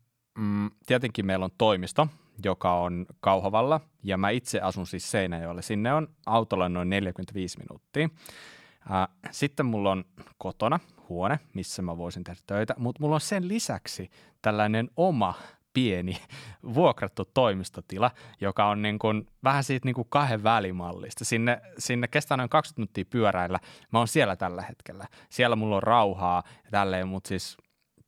m, tietenkin meillä on toimisto, joka on Kauhovalla, ja mä itse asun siis Seinäjoelle. Sinne on autolla noin 45 minuuttia. Sitten mulla on kotona huone, missä mä voisin tehdä töitä, mutta mulla on sen lisäksi tällainen oma pieni vuokrattu toimistotila, joka on niin kuin, vähän siitä niin kuin kahden välimallista. Sinne, sinne kestää noin 20 minuuttia pyöräillä. Mä oon siellä tällä hetkellä. Siellä mulla on rauhaa ja tällä mutta siis